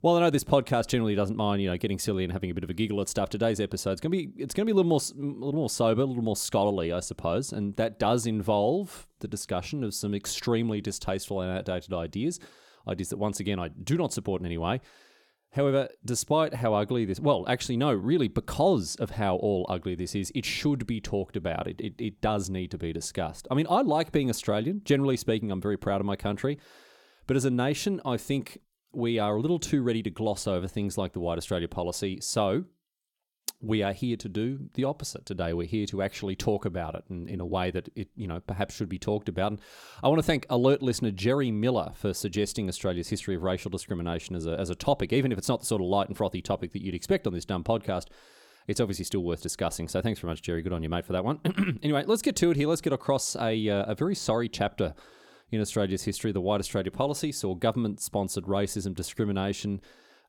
well, I know this podcast generally doesn't mind, you know, getting silly and having a bit of a giggle at stuff. Today's episode's gonna to be it's gonna be a little more a little more sober, a little more scholarly, I suppose. And that does involve the discussion of some extremely distasteful and outdated ideas. Ideas that once again I do not support in any way. However, despite how ugly this well, actually, no, really because of how all ugly this is, it should be talked about. It it, it does need to be discussed. I mean, I like being Australian. Generally speaking, I'm very proud of my country. But as a nation, I think we are a little too ready to gloss over things like the white australia policy so we are here to do the opposite today we're here to actually talk about it in, in a way that it you know perhaps should be talked about and i want to thank alert listener jerry miller for suggesting australia's history of racial discrimination as a, as a topic even if it's not the sort of light and frothy topic that you'd expect on this dumb podcast it's obviously still worth discussing so thanks very much jerry good on you mate for that one anyway let's get to it here let's get across a a very sorry chapter in Australia's history, the White Australia policy saw government-sponsored racism, discrimination